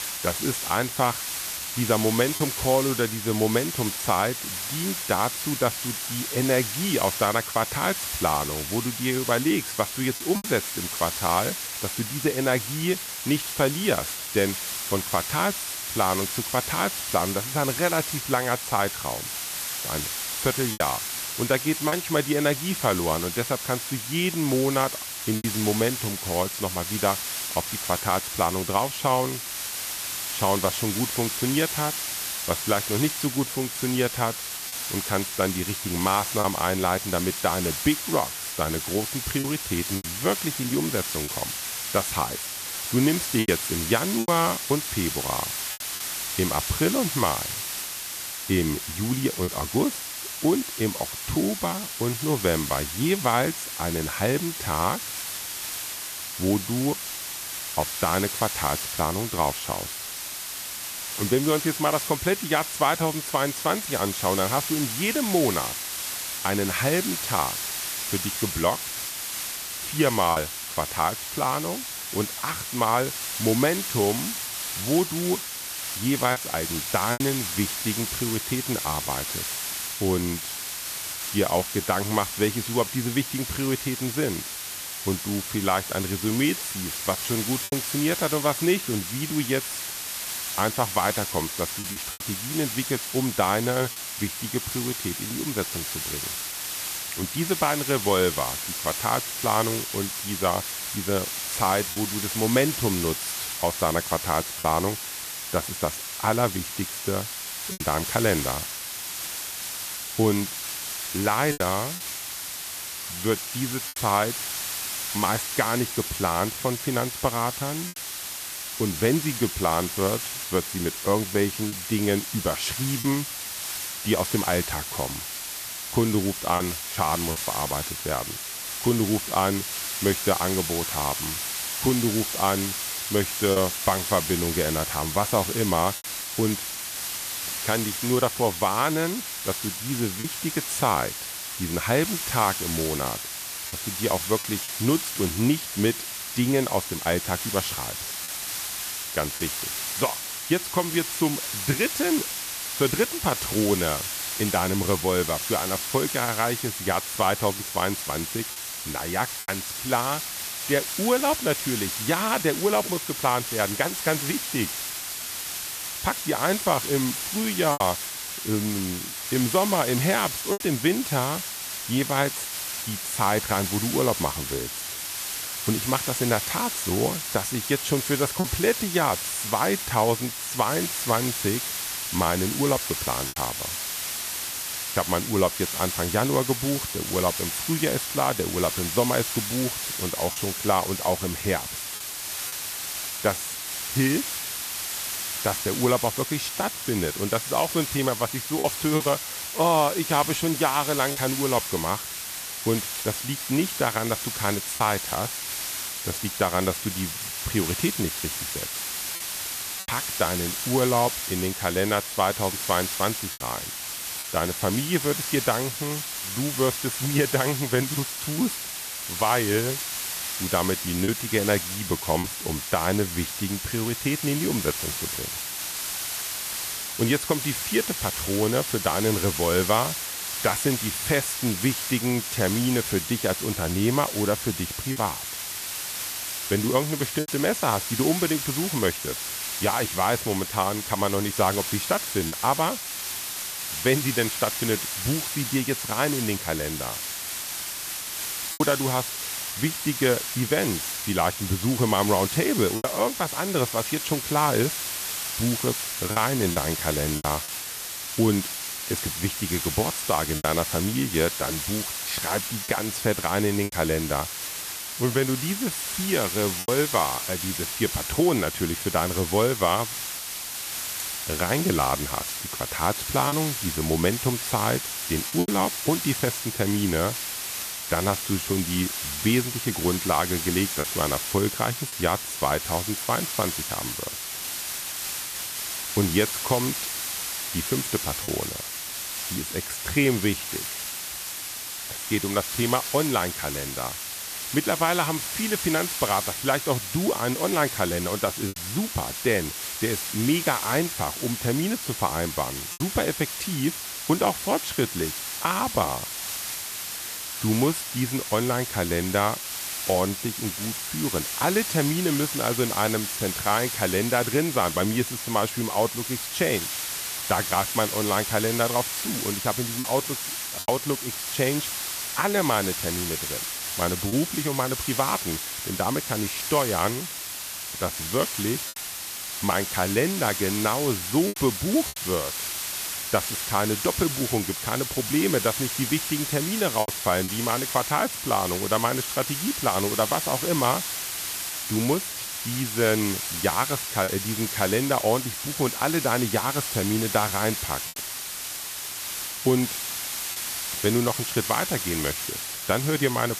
Das ist einfach. Dieser Momentum Call oder diese Momentum Zeit dient dazu, dass du die Energie aus deiner Quartalsplanung, wo du dir überlegst, was du jetzt umsetzt im Quartal, dass du diese Energie nicht verlierst. Denn von Quartalsplanung zu Quartalsplanung, das ist ein relativ langer Zeitraum. Das ist ein Vierteljahr. Und da geht manchmal die Energie verloren. Und deshalb kannst du jeden Monat in diesen Momentum Calls nochmal wieder auf die Quartalsplanung draufschauen schauen, was schon gut funktioniert hat, was vielleicht noch nicht so gut funktioniert hat und kannst dann die richtigen Maßnahmen einleiten, damit deine Big Rocks, deine großen Prioritäten wirklich in die Umsetzung kommen. Das heißt, du nimmst dir jetzt im Januar und Februar, im April und Mai, im Juli und August und im Oktober und November jeweils einen halben Tag, wo du auf deine Quartalsplanung drauf schaust. Und wenn wir uns jetzt mal das komplette Jahr 2022 anschauen, dann hast du in jedem Monat einen halben Tag für dich geblockt, viermal Quartalsplanung und achtmal Momentum, wo du jeweils an deinen wichtigen Prioritäten arbeitest und dir auch Gedanken machst, welches überhaupt diese wichtigen Prioritäten sind und du vielleicht ein Resümee ziehst, was schon gut funktioniert hat und was nicht und wie du jetzt Einfach weiterkommst, dass du die Strategien entwickelst, um deine wichtige Priorität in die Umsetzung zu bringen. Und diese beiden Revolver, die Quartalsplanung und dieser diese Zeit, wo du das Momentum nutzt aus deiner Quartalsplanung, das ist das Allerwichtigste in deinem Kalender. Und leider wird diese Zeit meist gar nicht geplant von Finanzberatern. Und wenn sie geplant wird, wird sie mit irgendwelchen Dingen überschrieben, die aus dem Alltag kommen. Kunde ruft an, Schaden muss bearbeitet werden. Kunde ruft an, möchte Angebot haben. Kunde ruft an, möchte Bankverbindung geändert haben, was auch immer. Und ich kann dich nur davor warnen, dass du diese wichtige Zeit, diesen halben Tag im Monat, dass du dir auch wirklich nutzt und nicht mit Dingen aus dem Alltag überschreibst ganz wichtig. So, jetzt kommen wir zum dritten, zur dritten Patrone in deinem Revolver für ein erfolgreiches Jahr 2022. Naja, ganz klar, der Urlaub natürlich. Ja, der Urlaub muss geplant werden, ganz, ganz wichtig. Pack dir einfach im Frühjahr, im Sommer, im Herbst und im Winter jeweils die Zeit rein, wo du Urlaub machen willst. Und ich mache das in der Tat so, dass ich jetzt schon für das komplette Jahr 2022 meinen Urlaub geplant habe. Ich habe meinen Urlaub jetzt Anfang Januar gebucht, der Urlaub im Frühjahr ist klar, der Urlaub im Sommer ist gebucht und auch schon klar und auch im Herbst. Das hilft, dass der Urlaub auch wirklich stattfindet. Und das ist auch so ein Thema, was ich so oft höre, oh, ich habe schon jahrelang keinen Urlaub gemacht. Und das liegt nicht daran, dass du keine Zeit hast. Das liegt daran, dass du die Prioritäten nicht richtig setzt. Pack deinen Urlaub in den Kalender 2022 rein. Deine Familie wird es dir danken. Du wirst es mir danken, wenn du es tust, weil du damit die nötige Energie bekommst, um deine wichtigen Prioritäten in die Umsetzung zu bringen. Und jetzt kommt die vierte Patrone für deinen Revolver. Das sind die festen, wichtigen Termine für dich als Unternehmer oder für dich privat. Wenn du irgendeine bestimmte Messe hast, die du unbedingt besuchen möchtest, ja, ich weiß, momentan kann man noch nicht sagen, ob sie stattfinden, aber wenn sie denn stattfindet, buch sie dir jetzt rein in den Kalender. Oder du hast wichtige Events, vielleicht ein Besuch in meinem Roundtable oder irgendwas anderes, was jetzt schon klar ist, buch es rein in deinen Kalender und es gibt wichtige Geburtstage in deiner Familie, dann dein buch, schreib die ganz fett rein in den Kalender. Und wenn du diese vier Revolver, äh diese vier Patronen natürlich für deinen Revolver reingeladen hast, die Quartalsplanung, diese Momentumzeit, den Urlaub und die festen Termine, dann hast du schon die wesentliche Grundlage gelegt, dass du ein erfolgreiches Jahr 2022 haben wirst. Und jetzt kommt die fünfte Patrone. Die ist extrem wichtig. Es geht um das Thema Online-Kalender. Mittlerweile haben viele Finanzberater, vielleicht auch du, einen Online-Kalender und das ist super, denn der ist mega einfach, um Termine zu vereinbaren. Super effektiv und auch fortschrittlich. Aber du musst diesen Online-Kalender ordentlich und gut führen alle termine müssen also in einem zentralen kalender drin sein bei mir ist es zum beispiel im outlook exchange da greift mein online kalender drauf zu und ich habe in diesem outlook, outlook exchange alle meine termine drin meine beruflichen und meine privaten denn damit kann ich steuern dass wirklich mein kalender genau so bebucht wird dass es keine Doppelbuchung gibt, keine Probleme, dass nicht die wichtigen Termine rausfallen, wie meine Quartalsplanung oder meine Strategieplanung oder was auch immer. Du musst diesen, Jahres, diesen Kalender ordentlich buchen und alle deine Jahrestermine da reinpacken. Und wenn du noch einen Schritt weiter gehen möchtest, dann hör dir meine